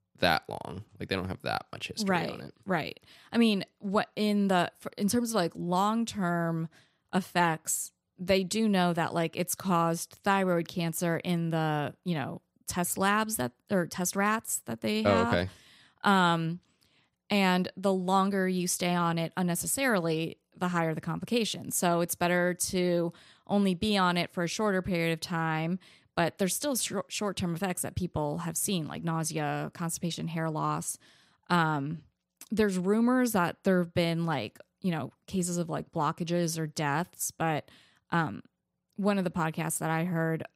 that long. Like they don't have that much history right, on it. Right. I mean, what in the in terms of like long term effects, they do know that like it's caused thyroid cancer in the you know test labs that or test rats that they have. Oh, okay. Um, and the longer you stay on it unnecessarily. The higher the complications. so it's better to only be on it for a shorter period of time. But there's still sh- short-term effects that people have seen, like nausea, constipation, hair loss. Um, there's rumors that there have been like you know cases of like blockages or deaths. But um, one of the podcasts that I heard